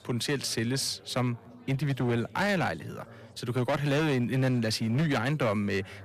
potentielt sælges som individuelle ejerlejligheder. Så du kan jo godt have lavet en, en, en, lad os sige, en ny ejendom med